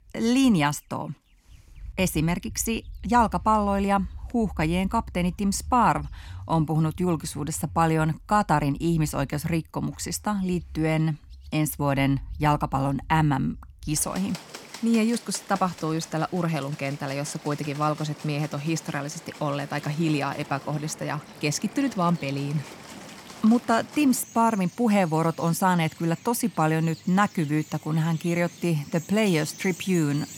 linjastoon. Esimerkiksi jalkapalloilija Huuhkajien kapteeni Tim Sparv on puhunut julkisuudessa paljon Katarin ihmisoikeusrikkomuksista liittyen ensi vuoden jalkapallon MM-kisoihin. Niin ja just kun se tapahtuu just tällä urheilunkentällä, jossa kuitenkin valkoiset miehet on historiallisesti olleet aika hiljaa epäkohdista ja keskittynyt vaan peliin. Mutta Tim Sparvin puheenvuorot on saaneet kyllä tosi paljon nyt näkyvyyttä, kun hän kirjoitti The Players Tribune